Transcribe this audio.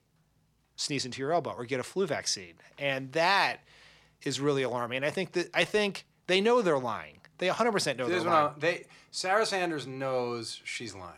"Sneeze into your elbow" or get a flu vaccine? And that is really alarming. And I think, that, I think they know they're lying. They 100% know this they're lying. They, Sarah Sanders knows she's